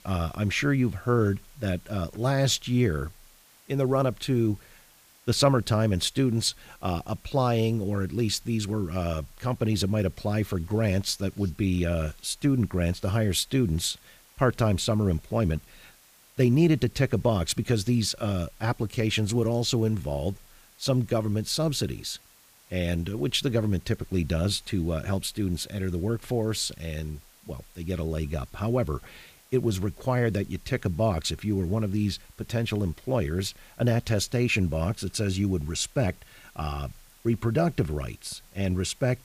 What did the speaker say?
Uh, I'm sure you've heard that uh, last year, in the run up to the summertime, and students uh, applying, or at least these were uh, companies that might apply for grants that would be uh, student grants to hire students, part time summer employment, they needed to tick a box because these uh, applications would also involve some government subsidies. And which the government typically does to uh, help students enter the workforce, and well, they get a leg up. However, it was required that you tick a box, if you were one of these potential employers, an attestation box that says you would respect uh, reproductive rights. And respect